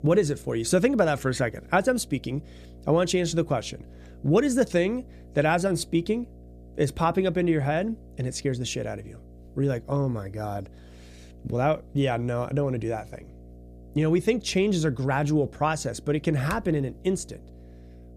What is it for you? So think about that for a second. As I'm speaking, I want you to answer the question What is the thing that as I'm speaking is popping up into your head and it scares the shit out of you? Where you're like, oh my God. Well, yeah, no, I don't want to do that thing. You know, we think change is a gradual process, but it can happen in an instant,